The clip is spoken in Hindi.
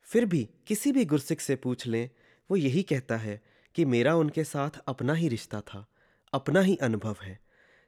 फिर भी किसी भी गुरसिख से पूछ लें वो यही कहता है कि मेरा उनके साथ अपना ही रिश्ता था अपना ही अनुभव है